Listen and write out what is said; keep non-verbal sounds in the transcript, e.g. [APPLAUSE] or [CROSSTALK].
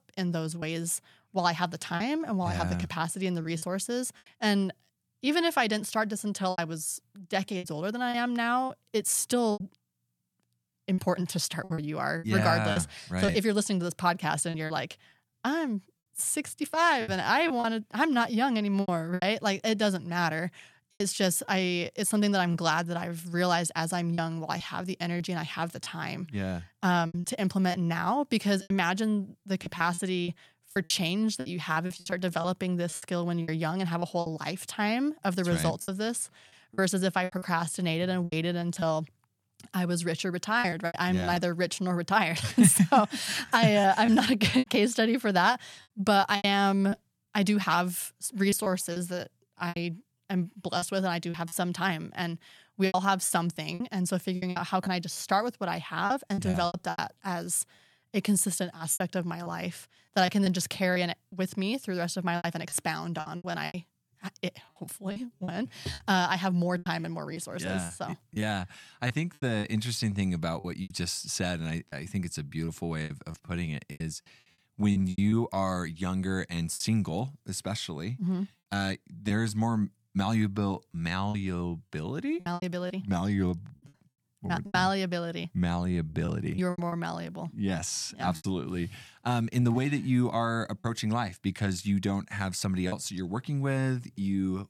in those ways while i have the time and while yeah. i have the capacity and the resources and even if i didn't start this until i was decades older than i am now it's still important to start where you are yeah, regardless right. so if you're listening to this podcast and you're like i'm 65 and i want to i'm not young anymore right like it doesn't matter it's just i it's something that i'm glad that i've realized as i'm young while well, i have the energy and i have the time yeah. um, to implement now because imagine the capacity for change that you have if you start developing this skill when you're young and have a whole lifetime of the That's results right. of this versus if i procrastinated and waited until i was rich or retired right i'm yeah. neither rich nor retired [LAUGHS] so [LAUGHS] I, uh, i'm not a good case study for that but i am i do have resources that i am blessed with and i do have some time and we all have something and so figuring out how can i just start with what i have and yeah. develop that as a consistent aspect of my life that i can then just carry in with me through the rest of my life and expound on when i it, hopefully when uh, i have more time and more resources yeah. so yeah i think the interesting thing about what you've just said and i, I think it's a beautiful way of, of putting it is when you are younger and single especially mm-hmm. uh, there is more malleable, malleability malleability malleability Malleability, malleability. You're more malleable. Yes, yeah. absolutely. Um, in the way that you are approaching life, because you don't have somebody else that you're working with, you